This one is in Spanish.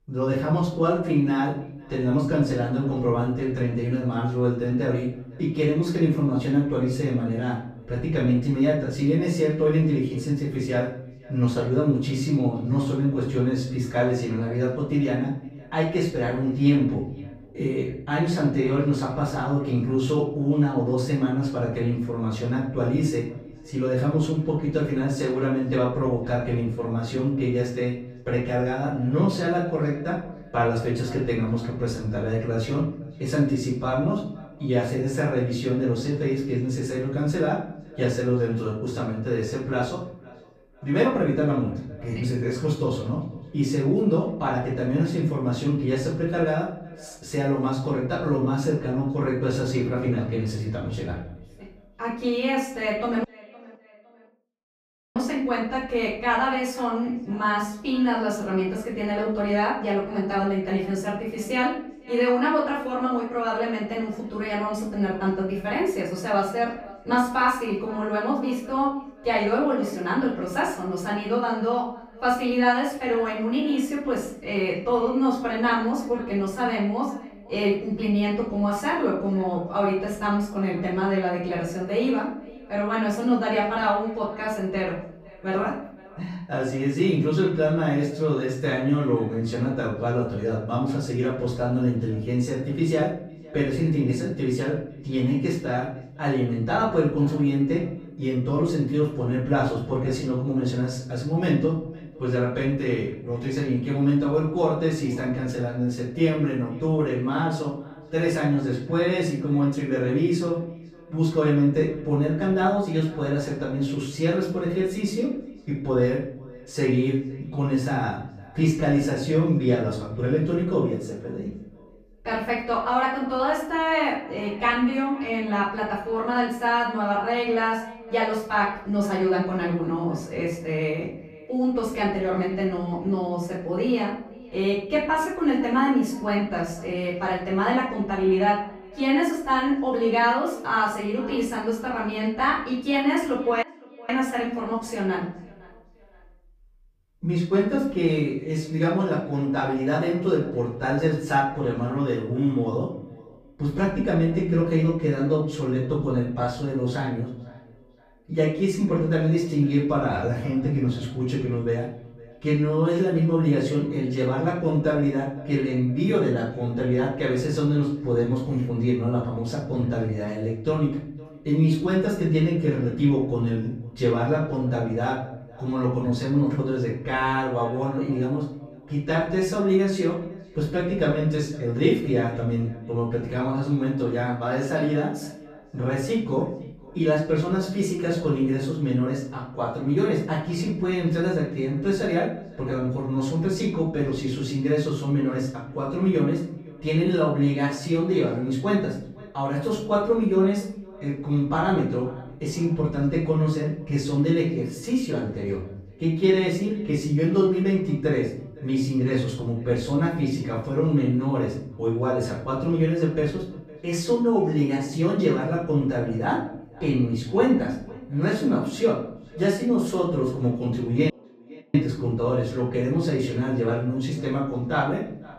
lo dejamos tú al final, terminamos cancelando el comprobante el 31 de marzo o el 30 de abril y queremos que la información actualice de manera prácticamente inmediata. Si bien es cierto, hoy la inteligencia artificial nos ayuda muchísimo, no solo en cuestiones fiscales, sino en la vida cotidiana, hay que esperar un tiempo. Eh, años anteriores nos ha pasado que incluso una o dos semanas para que la información actualice. Si lo dejamos un poquito al final, seguramente va a provocar que la información que ya esté precargada no sea la correcta para las fechas que tengamos que presentar la declaración. Es anticiparnos y hacer esa revisión de los FIs que es necesario cancelar y hacerlos dentro de, justamente de ese plazo. Primero, para evitar la multa, que sí. es, es costoso, ¿no? Y segundo, para que también esa información que ya esté precargada sea lo más correcta o lo más cercano correcto a esa cifra final que necesitamos llegar. Aquí este, tomemos en cuenta que cada vez son más finas las herramientas que tiene la autoridad, ya lo comentaba la inteligencia artificial, y de una u otra forma muy probablemente en un futuro ya no vamos a tener tantas diferencias, o sea, va a ser más fácil, como lo hemos visto, que ha ido evolucionando el proceso, nos han ido dando facilidades, pero en un inicio pues eh, todos nos frenamos porque no sabemos el cumplimiento, cómo hacerlo, como ahorita estamos con el tema de la declaración de IVA. Pero bueno, eso nos daría para un podcast entero, ¿verdad? Así es, sí, incluso el plan maestro de este año lo menciona tal cual la autoridad. Vamos a seguir apostando en la inteligencia artificial, pero esa inteligencia artificial tiene que estar alimentada por el contribuyente y en todos los sentidos poner plazos, porque si no, como mencionas hace un momento, pues de repente lo te y en qué momento hago el corte, si están cancelando en septiembre, en octubre, en marzo, tres años después, y cómo entro y le reviso busca obviamente poner candados y ellos poder hacer también sus cierres por ejercicio y poder seguir con esa fiscalización vía la facturas electrónica o vía el CFDI. Perfecto. Ahora, con todo este eh, cambio en la plataforma del SAT, nuevas reglas, ya los PAC nos ayudan con algunos este, puntos que anteriormente no, no se podía. Eh, ¿Qué pasa con el tema de mis cuentas eh, para el tema de la contabilidad? ¿Quiénes están obligados a seguir utilizando esta herramienta y quiénes lo pueden hacer en forma opcional? Mis cuentas, que es, digamos, la contabilidad dentro del portal del SAT, por llamarlo de algún modo, pues prácticamente creo que ha ido quedando obsoleto con el paso de los años. Y aquí es importante también distinguir para la gente que nos escucha, que nos vea que no es la misma obligación el llevar la contabilidad que el envío de la contabilidad, que a veces es donde nos podemos confundir, ¿no? La famosa contabilidad electrónica. En mis cuentas que tienen que relativo con el llevar la contabilidad, como lo conocemos nosotros de cargo, abono, y digamos, quitarte esa obligación, pues prácticamente es el RIF que ya también, como platicábamos hace un momento, ya va de salida, reciclo, y las personas físicas con ingresos menores a 4 millones. Aquí sí pueden entrar las de actividad empresarial, porque a lo mejor no son reciclo, pero si sus ingresos son menores a 4 millones, tienen la obligación de llevarlo en mis cuentas. Ahora, estos 4 millones eh, como un parámetro, es importante conocer que son del ejercicio anterior. ¿Qué quiere decir? Que si yo en 2023 mis ingresos como persona física fueron menores o iguales a 4 millones de pesos, ¿es una obligación llevar la contabilidad? en mis cuentas. No es una opción. Ya si nosotros como contribuyentes, contadores, lo queremos adicional llevar en un sistema contable,